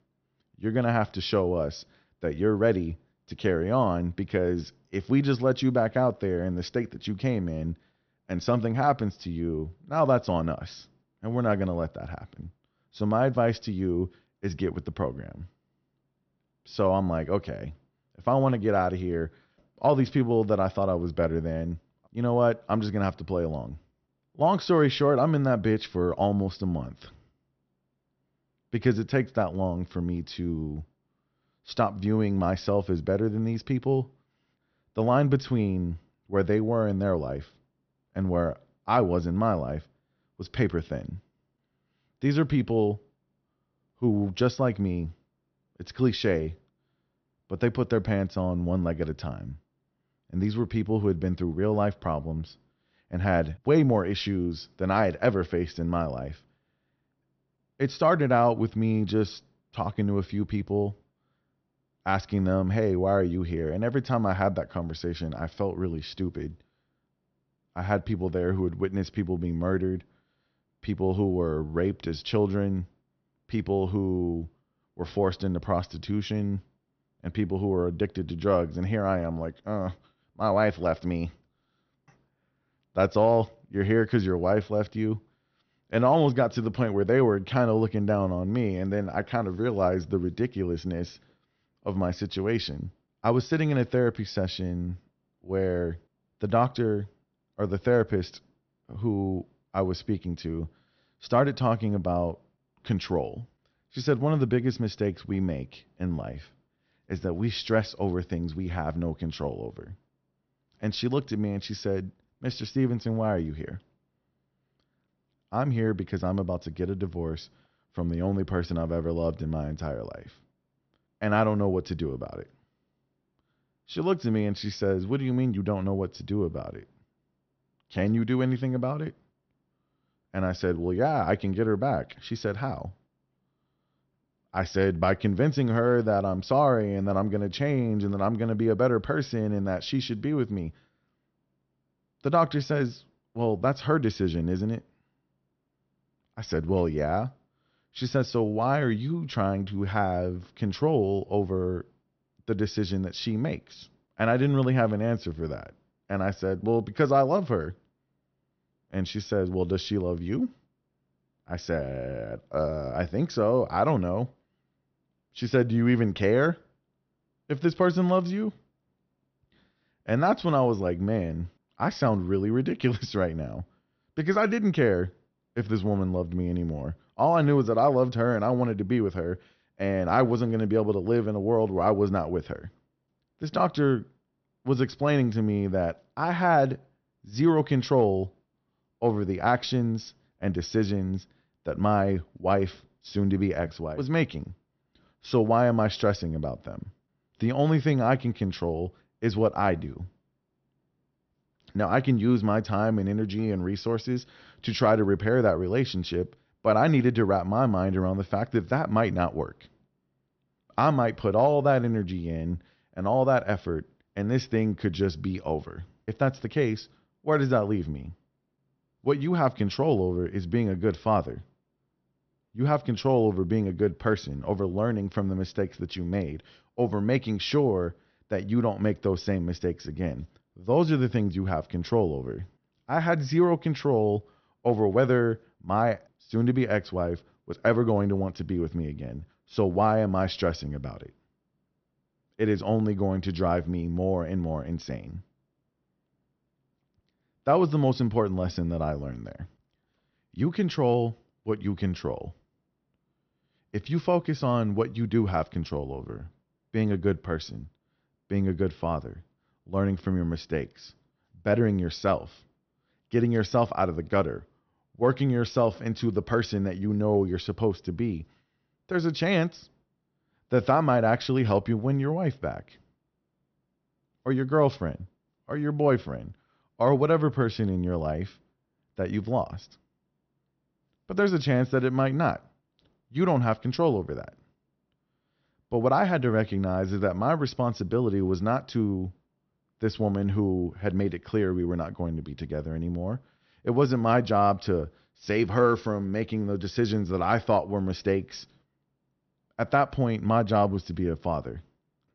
You're going to have to show us that you're ready to carry on because if we just let you back out there in the state that you came in and something happens to you, now that's on us and we're not going to let that happen. So, my advice to you is get with the program. So, I'm like, okay, if I want to get out of here, all these people that I thought I was better than, you know what? I'm just going to have to play along. Long story short, I'm in that bitch for almost a month. Because it takes that long for me to stop viewing myself as better than these people. The line between where they were in their life and where I was in my life was paper thin. These are people who, just like me, it's cliche, but they put their pants on one leg at a time. And these were people who had been through real life problems and had way more issues than I had ever faced in my life. It started out with me just talking to a few people, asking them, "Hey, why are you here?" And every time I had that conversation, I felt really stupid. I had people there who had witnessed people being murdered, people who were raped as children, people who were forced into prostitution, and people who were addicted to drugs. And here I am like, "Uh, oh, my wife left me." That's all. You're here cuz your wife left you. And almost got to the point where they were kind of looking down on me. And then I kind of realized the ridiculousness of my situation. I was sitting in a therapy session where the doctor or the therapist who I was speaking to started talking about control. She said, One of the biggest mistakes we make in life is that we stress over things we have no control over. And she looked at me and she said, Mr. Stevenson, why are you here? I'm here because I'm about to get a divorce from the only person I've ever loved in my entire life. And I don't know what to do about it. She looked at me and she says, What do you mean you don't know what to do about it? Can you do anything about it? And I said, Well, yeah, I can get her back. She said, How? I said, By convincing her that I'm sorry and that I'm going to change and that I'm going to be a better person and that she should be with me. The doctor says, Well, that's her decision, isn't it? I said, "Well, yeah." She said, "So why are you trying to have control over the decision that she makes?" And I didn't really have an answer for that. And I said, "Well, because I love her." And she said, "Well, does she love you?" I said, "Uh, I think so. I don't know." She said, "Do you even care if this person loves you?" And that's when I was like, "Man, I sound really ridiculous right now because I didn't care." If this woman loved me anymore, all I knew was that I loved her and I wanted to be with her, and I wasn't gonna be able to live in a world where I was not with her. This doctor was explaining to me that I had zero control over the actions and decisions that my wife, soon to be ex wife, was making. So why am I stressing about them? The only thing I can control is what I do. Now, I can use my time and energy and resources to try to repair that relationship, but I needed to wrap my mind around the fact that that might not work. I might put all that energy in and all that effort, and this thing could just be over. If that's the case, where does that leave me? What you have control over is being a good father. You have control over being a good person, over learning from the mistakes that you made, over making sure that you don't make those same mistakes again. Those are the things you have control over. I had zero control over whether my soon to be ex wife was ever going to want to be with me again. So why am I stressing about it? It is only going to drive me more and more insane. That was the most important lesson that I learned there. You control what you control. If you focus on what you do have control over being a good person, being a good father. Learning from your mistakes, bettering yourself, getting yourself out of the gutter, working yourself into the person that you know you're supposed to be. There's a chance that that might actually help you win your wife back, or your girlfriend, or your boyfriend, or whatever person in your life that you've lost. But there's a chance that it might not. You don't have control over that. But what I had to recognize is that my responsibility was not to. This woman who had made it clear we were not going to be together anymore. It wasn't my job to save her from making the decisions that I thought were mistakes. At that point, my job was to be a father.